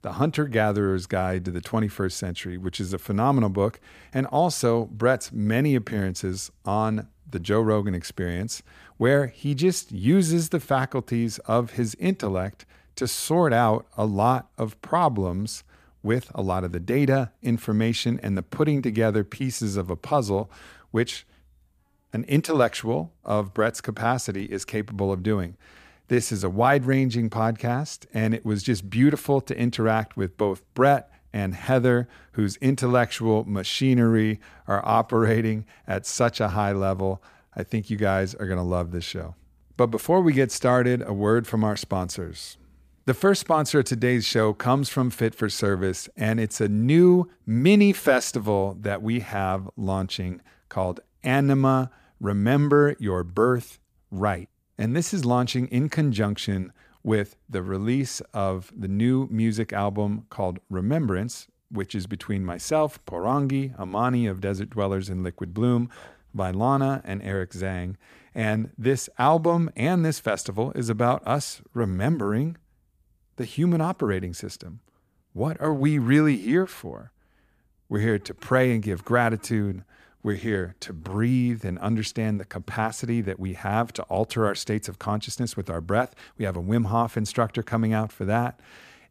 The Hunter Gatherer's Guide to the 21st Century, which is a phenomenal book, and also Brett's many appearances on The Joe Rogan Experience, where he just uses the faculties of his intellect to sort out a lot of problems with a lot of the data, information, and the putting together pieces of a puzzle, which an intellectual of Brett's capacity is capable of doing. This is a wide ranging podcast, and it was just beautiful to interact with both Brett and Heather, whose intellectual machinery are operating at such a high level. I think you guys are going to love this show. But before we get started, a word from our sponsors. The first sponsor of today's show comes from Fit for Service, and it's a new mini festival that we have launching called. Anima, remember your birth right. And this is launching in conjunction with the release of the new music album called Remembrance, which is between myself, Porangi, Amani of Desert Dwellers in Liquid Bloom, by Lana and Eric Zhang. And this album and this festival is about us remembering the human operating system. What are we really here for? We're here to pray and give gratitude. We're here to breathe and understand the capacity that we have to alter our states of consciousness with our breath. We have a Wim Hof instructor coming out for that.